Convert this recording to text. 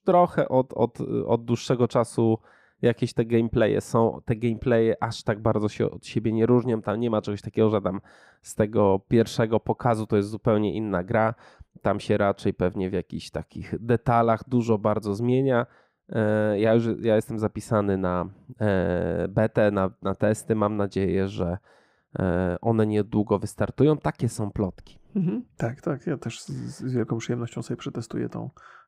trochę od, od, od dłuższego czasu jakieś te gameplaye są, te gameplaye aż tak bardzo się od siebie nie różnią. Tam nie ma czegoś takiego, że tam z tego pierwszego pokazu to jest zupełnie inna gra. Tam się raczej pewnie w jakichś takich detalach dużo bardzo zmienia. Ja już ja jestem zapisany na e, betę, na, na testy, mam nadzieję, że e, one niedługo wystartują. Takie są plotki. Mm-hmm. Tak, tak, ja też z, z wielką przyjemnością sobie przetestuję tą,